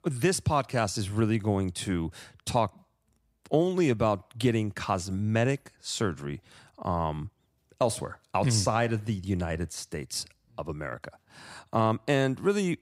this podcast is really going to talk only about getting cosmetic surgery um, elsewhere outside mm. of the United States. Of America. Um, and really,